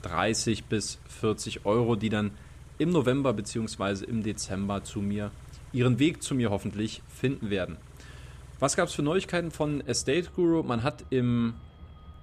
30 bis 40 Euro, die dann im November bzw. im Dezember zu mir ihren Weg zu mir hoffentlich finden werden. Was gab es für Neuigkeiten von Estate Guru? Man hat im